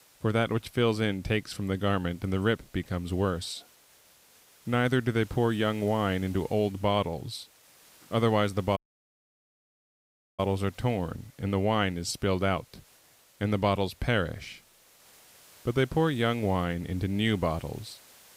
For that which fills in takes from the garment and the rip becomes worse. Neither do they pour young wine into old bottles, otherwise the bottles are torn, and the wine is spilled out, and the bottles perish. But they pour young wine into new bottles,